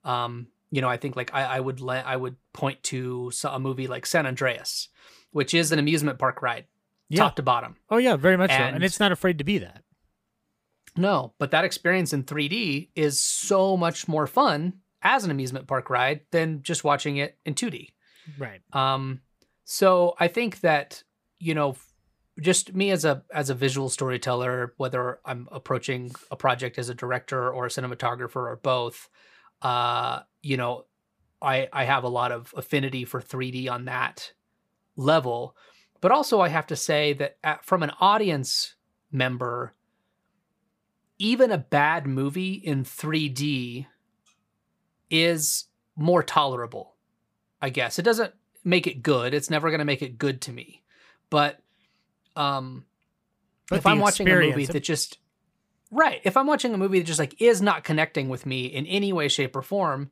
Um, you know, I think like I, I would let I would point to a movie like San Andreas, which is an amusement park ride, yeah. top to bottom. Oh yeah, very much, and so. and it's not afraid to be that. No, but that experience in three D is so much more fun as an amusement park ride than just watching it in two D. Right. Um, so I think that you know, just me as a as a visual storyteller, whether I'm approaching a project as a director or a cinematographer or both uh you know i i have a lot of affinity for 3d on that level but also i have to say that at, from an audience member even a bad movie in 3d is more tolerable i guess it doesn't make it good it's never going to make it good to me but um but if i'm watching a movie that just Right. If I'm watching a movie that just like is not connecting with me in any way, shape, or form,